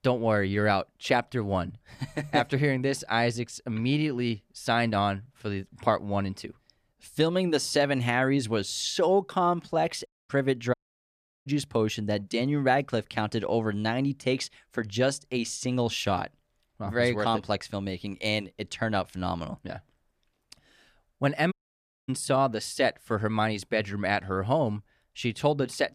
"Don't worry, you're out." Chapter 1. After hearing this, Isaacs immediately signed on for the part 1 and 2. Filming The Seven Harrys was so complex Privet Drive Polyjuice potion that Daniel Radcliffe counted over 90 takes for just a single shot. Well, Very complex it. filmmaking and it turned out phenomenal. Yeah. When Emma Watson saw the set for Hermione's bedroom at her home, she told the set